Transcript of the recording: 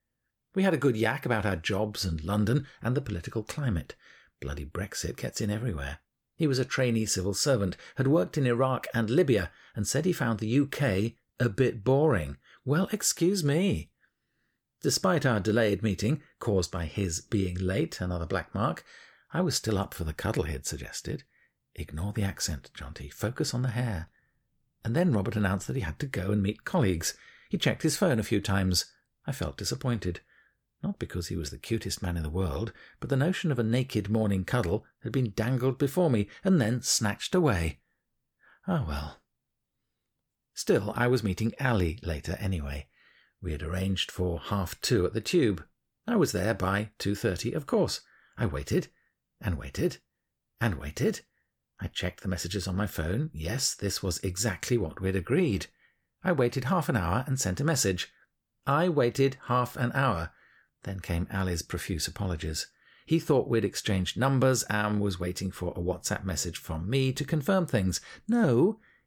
We had a good yak about our jobs and London and the political climate. Bloody Brexit gets in everywhere. He was a trainee civil servant, had worked in Iraq and Libya, and said he found the UK. A bit boring. Well, excuse me. Despite our delayed meeting, caused by his being late, another black mark, I was still up for the cuddle he had suggested. Ignore the accent, Johnty. Focus on the hair. And then Robert announced that he had to go and meet colleagues. He checked his phone a few times. I felt disappointed. Not because he was the cutest man in the world, but the notion of a naked morning cuddle had been dangled before me and then snatched away. Ah, oh, well still i was meeting ali later anyway we had arranged for half two at the tube i was there by two thirty of course i waited and waited and waited i checked the messages on my phone yes this was exactly what we'd agreed i waited half an hour and sent a message i waited half an hour. then came ali's profuse apologies he thought we'd exchanged numbers and was waiting for a whatsapp message from me to confirm things no.